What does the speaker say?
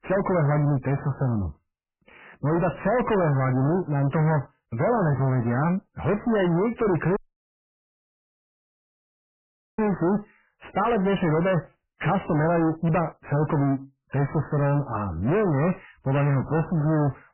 celkové hladiny testosterónu. No iba celkové hladiny nám toho veľa nepovedia, hoci aj niektorí klinici stále v dnešnej dobe často merajú iba celkový testosterón a milne podľa neho posudzujú